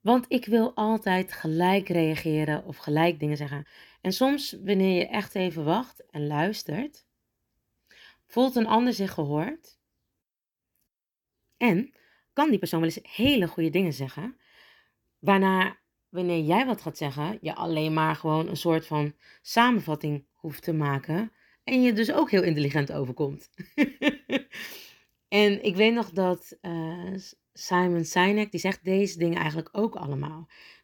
Want ik wil altijd gelijk reageren of gelijk dingen zeggen. En soms, wanneer je echt even wacht en luistert, voelt een ander zich gehoord. En kan die persoon wel eens hele goede dingen zeggen. Waarna, wanneer jij wat gaat zeggen, je alleen maar gewoon een soort van samenvatting hoeft te maken. En je dus ook heel intelligent overkomt. en ik weet nog dat uh, Simon Sinek die zegt deze dingen eigenlijk ook allemaal,